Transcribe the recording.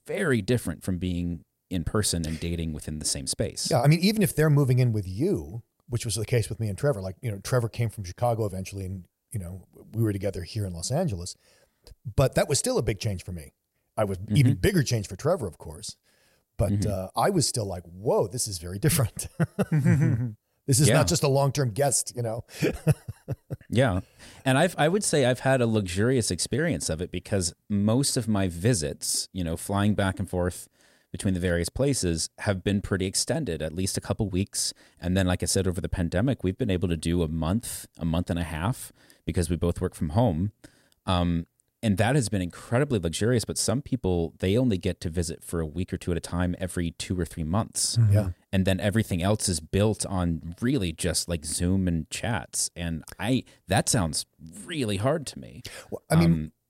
very different from being in person and dating within the same space. Yeah, I mean, even if they're moving in with you, which was the case with me and Trevor, like you know, Trevor came from Chicago eventually, and you know, we were together here in Los Angeles. But that was still a big change for me. I was mm-hmm. even bigger change for Trevor, of course. But mm-hmm. uh, I was still like, "Whoa, this is very different." This is yeah. not just a long-term guest, you know. yeah. And I I would say I've had a luxurious experience of it because most of my visits, you know, flying back and forth between the various places have been pretty extended, at least a couple weeks, and then like I said over the pandemic, we've been able to do a month, a month and a half because we both work from home. Um and that has been incredibly luxurious but some people they only get to visit for a week or two at a time every two or three months mm-hmm. yeah. and then everything else is built on really just like zoom and chats and i that sounds really hard to me well, i mean um,